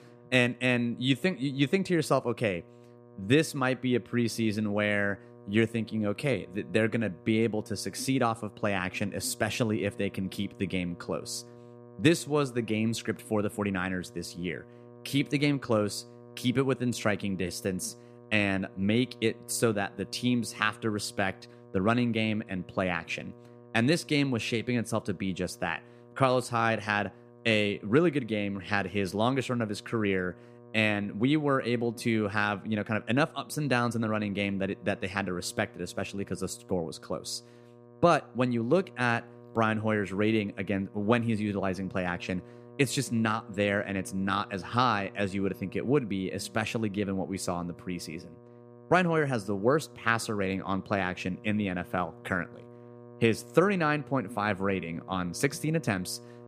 And and you think you think to yourself, okay, this might be a preseason where you're thinking, okay, they're gonna be able to succeed off of play action, especially if they can keep the game close. This was the game script for the 49ers this year. Keep the game close. Keep it within striking distance, and make it so that the teams have to respect the running game and play action. And this game was shaping itself to be just that. Carlos Hyde had a really good game, had his longest run of his career, and we were able to have you know kind of enough ups and downs in the running game that it, that they had to respect it, especially because the score was close. But when you look at Brian Hoyer's rating again, when he's utilizing play action. It's just not there and it's not as high as you would think it would be, especially given what we saw in the preseason. Brian Hoyer has the worst passer rating on play action in the NFL currently. His 39.5 rating on 16 attempts